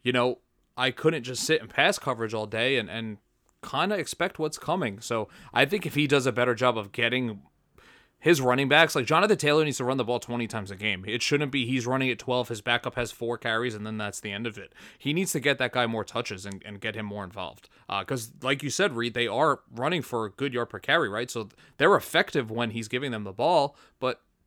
you know I couldn't just sit and pass coverage all day and and kind of expect what's coming so I think if he does a better job of getting his running backs, like Jonathan Taylor, needs to run the ball twenty times a game. It shouldn't be he's running at twelve. His backup has four carries, and then that's the end of it. He needs to get that guy more touches and, and get him more involved. Because, uh, like you said, Reed, they are running for a good yard per carry, right? So they're effective when he's giving them the ball, but